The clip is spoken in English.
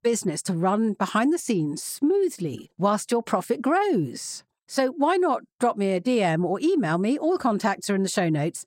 business to run behind the scenes smoothly whilst your profit grows. So why not drop me a DM or email me? All the contacts are in the show notes.